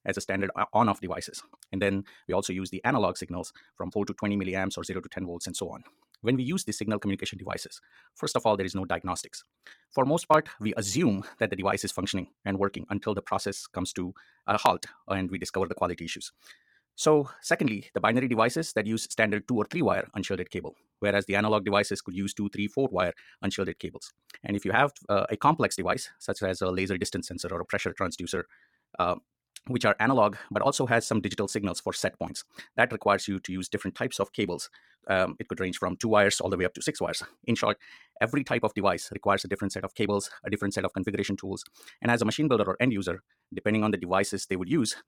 as a standard on off devices. And then we also use the analog signals. From 4 to 20 milliamps or 0 to 10 volts, and so on. When we use these signal communication devices, first of all, there is no diagnostics. For most part, we assume that the device is functioning and working until the process comes to a halt and we discover the quality issues. So, secondly, the binary devices that use standard 2 or 3 wire unshielded cable. Whereas the analog devices could use two, three, four wire unshielded cables. And if you have uh, a complex device, such as a laser distance sensor or a pressure transducer, uh, which are analog but also has some digital signals for set points, that requires you to use different types of cables. Um, it could range from two wires all the way up to six wires. In short, Every type of device requires a different set of cables, a different set of configuration tools. And as a machine builder or end user, depending on the devices they would use,